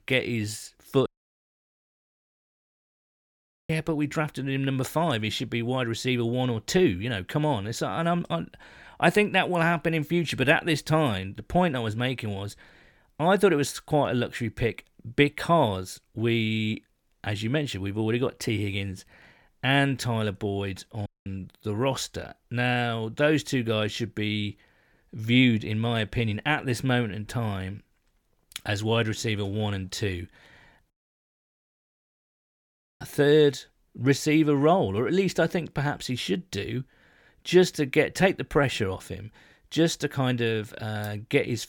get his footing yeah but we drafted him number 5 he should be wide receiver one or two you know come on it's and i'm i'm I think that will happen in future, but at this time, the point I was making was I thought it was quite a luxury pick because we, as you mentioned, we've already got T. Higgins and Tyler Boyd on the roster. Now, those two guys should be viewed, in my opinion, at this moment in time, as wide receiver one and two. that third receiver role, or at least I think perhaps he should do just to get take the pressure off him just to kind of uh get his